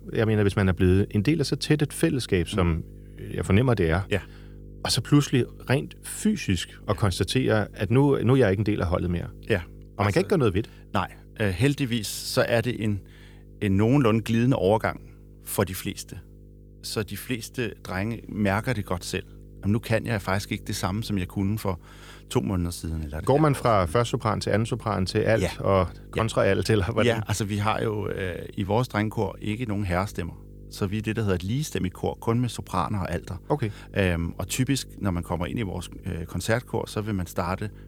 Jeg mener, hvis man er blevet en del af så tæt et fællesskab, som mm. jeg fornemmer, det er, ja. og så pludselig rent fysisk at ja. konstatere, at nu, nu er jeg ikke en del af holdet mere. Ja. Og altså, man kan ikke gøre noget ved det. Nej, heldigvis så er det en en nogenlunde glidende overgang for de fleste. Så de fleste drenge mærker det godt selv. Jamen, nu kan jeg faktisk ikke det samme, som jeg kunne for to måneder siden. Eller det Går der, man fra første sopran til anden sopran til alt ja. og kontra ja. alt? Eller ja, altså vi har jo øh, i vores drengekor ikke nogen herrestemmer. Så vi er det, der hedder et ligestemmigt kor, kun med sopraner og alter. Okay. Øhm, og typisk, når man kommer ind i vores øh, koncertkor, så vil man starte